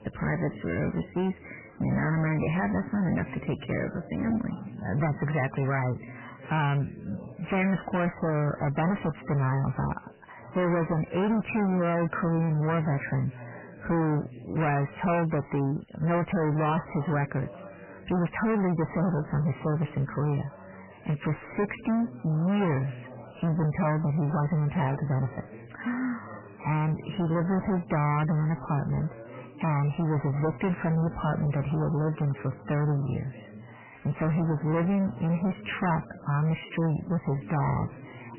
the privates who are overseas, and the amount of money they have, that's not enough to take care of a family. That's exactly right. Um, then, of course, there are benefits denials. Uh, there was an eighty two year old Korean war veteran who was told that the military lost his records, but he was totally disabled from his service in Korea. And for 60 years, he'd been told that he wasn't entitled to benefits. And he lived with his dog in an apartment, and he was evicted from the apartment that he had lived in for 30 years. And so he was living in his truck on the street with his dog,